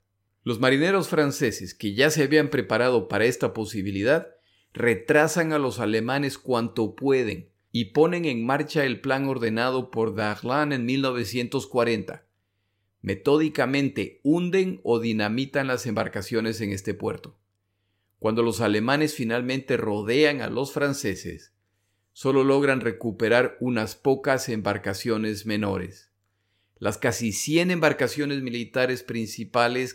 Los marineros franceses, que ya se habían preparado para esta posibilidad, retrasan a los alemanes cuanto pueden y ponen en marcha el plan ordenado por D'Arlan en 1940. Metódicamente hunden o dinamitan las embarcaciones en este puerto. Cuando los alemanes finalmente rodean a los franceses, solo logran recuperar unas pocas embarcaciones menores. Las casi cien embarcaciones militares principales